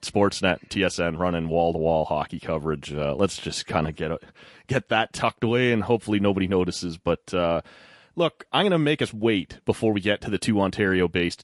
Sportsnet, TSN running wall to wall hockey coverage. Uh, let's just kind of get a, get that tucked away and hopefully nobody notices. But uh, look, I'm going to make us wait before we get to the two Ontario based